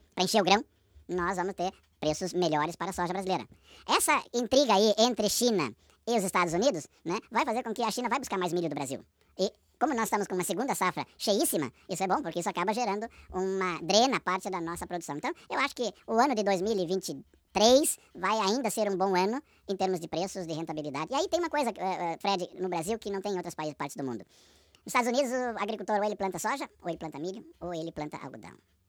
para encher o grão nós vamos ter preços melhores para a soja brasileira essa intriga aí entre China e os Estados Unidos né, vai fazer com que a China vai buscar mais milho do Brasil. E como nós estamos com uma segunda safra cheíssima, isso é bom, porque isso acaba gerando uma drena parte da nossa produção. Então, eu acho que o ano de 2023 vai ainda ser um bom ano. Em termos de preços, de rentabilidade. E aí tem uma coisa, uh, uh, Fred, no Brasil, que não tem em outras pa- partes do mundo. Nos Estados Unidos, o agricultor ou ele planta soja, ou ele planta milho, ou ele planta algodão.